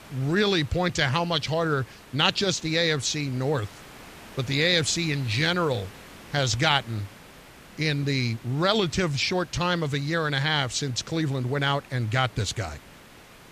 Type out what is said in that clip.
really point to how much harder not just the AFC North, but the AFC in general has gotten in the relative short time of a year and a half since Cleveland went out and got this guy.